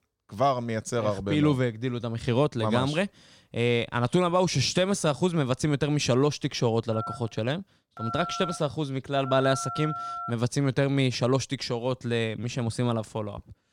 כבר מייצר הרבה... הכפילו והגדילו את המכירות, לגמרי. הנתון הבא הוא ש-12% מבצעים יותר משלוש תקשורות ללקוחות שלהם. זאת אומרת, רק 12% מכלל בעלי עסקים מבצעים יותר משלוש תקשורות למי שהם עושים עליו פולואר.